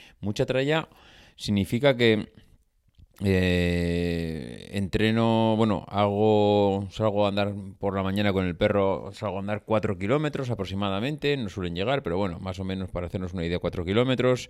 Mucha tralla significa que. Eh, entreno, bueno, hago, salgo a andar por la mañana con el perro, salgo a andar cuatro kilómetros aproximadamente. No suelen llegar, pero bueno, más o menos para hacernos una idea, cuatro kilómetros,